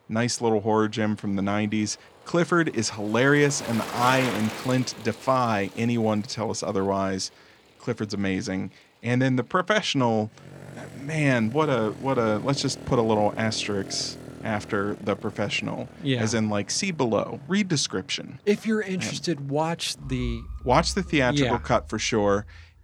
Nice little horror gem from the '90s. Clifford is hilarious, and the I and Clint defy anyone to tell us otherwise. Clifford's amazing. And then the professional, man, what a, what a, let's just put a little asterisk after the professional, yeah. as in like see below, read description. If you're interested, and watch the, watch the theatrical yeah. cut for sure.